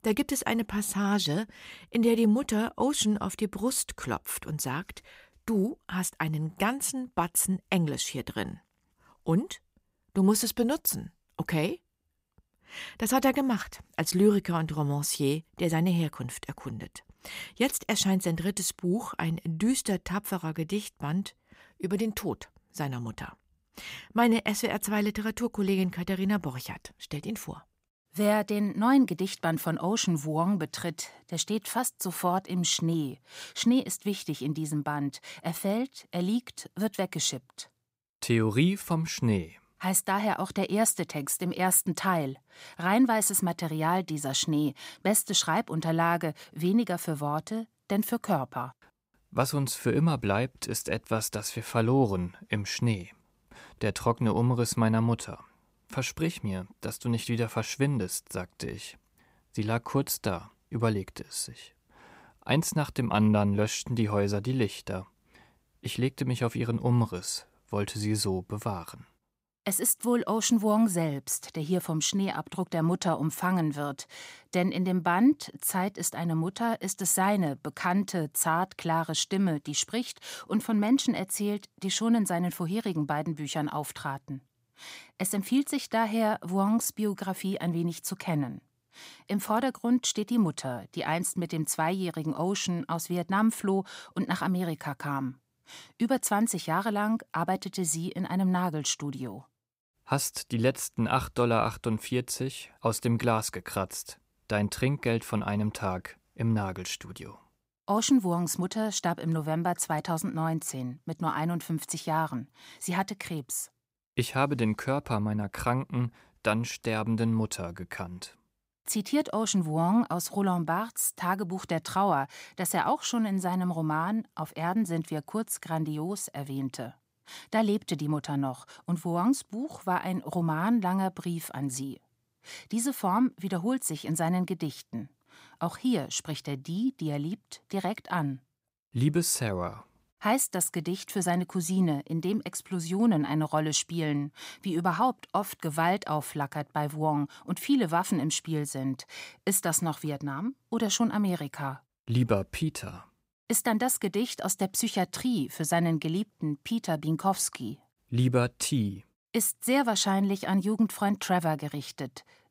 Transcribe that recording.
da gibt es eine Passage, in der die Mutter Ocean auf die Brust klopft und sagt. Du hast einen ganzen Batzen Englisch hier drin und du musst es benutzen, okay? Das hat er gemacht als Lyriker und Romancier, der seine Herkunft erkundet. Jetzt erscheint sein drittes Buch, ein düster tapferer Gedichtband über den Tod seiner Mutter. Meine SWR2 Literaturkollegin Katharina Borchert stellt ihn vor. Wer den neuen Gedichtband von Ocean Wuong betritt, der steht fast sofort im Schnee. Schnee ist wichtig in diesem Band. Er fällt, er liegt, wird weggeschippt. Theorie vom Schnee. Heißt daher auch der erste Text im ersten Teil. Reinweißes Material dieser Schnee. Beste Schreibunterlage, weniger für Worte, denn für Körper. Was uns für immer bleibt, ist etwas, das wir verloren im Schnee. Der trockene Umriss meiner Mutter. Versprich mir, dass du nicht wieder verschwindest, sagte ich. Sie lag kurz da, überlegte es sich. Eins nach dem anderen löschten die Häuser die Lichter. Ich legte mich auf ihren Umriss, wollte sie so bewahren. Es ist wohl Ocean Wong selbst, der hier vom Schneeabdruck der Mutter umfangen wird. Denn in dem Band Zeit ist eine Mutter ist es seine bekannte, zart klare Stimme, die spricht und von Menschen erzählt, die schon in seinen vorherigen beiden Büchern auftraten. Es empfiehlt sich daher, Wong's Biografie ein wenig zu kennen. Im Vordergrund steht die Mutter, die einst mit dem zweijährigen Ocean aus Vietnam floh und nach Amerika kam. Über 20 Jahre lang arbeitete sie in einem Nagelstudio. Hast die letzten 8,48 Dollar aus dem Glas gekratzt. Dein Trinkgeld von einem Tag im Nagelstudio. Ocean Wongs Mutter starb im November 2019 mit nur 51 Jahren. Sie hatte Krebs. Ich habe den Körper meiner kranken, dann sterbenden Mutter gekannt. Zitiert Ocean Vuong aus Roland Barths Tagebuch der Trauer, das er auch schon in seinem Roman Auf Erden sind wir kurz grandios erwähnte. Da lebte die Mutter noch und Vuongs Buch war ein Romanlanger Brief an sie. Diese Form wiederholt sich in seinen Gedichten. Auch hier spricht er die, die er liebt, direkt an. Liebe Sarah. Heißt das Gedicht für seine Cousine, in dem Explosionen eine Rolle spielen, wie überhaupt oft Gewalt aufflackert bei Wong und viele Waffen im Spiel sind? Ist das noch Vietnam oder schon Amerika? Lieber Peter. Ist dann das Gedicht aus der Psychiatrie für seinen Geliebten Peter Binkowski. Lieber T. Ist sehr wahrscheinlich an Jugendfreund Trevor gerichtet,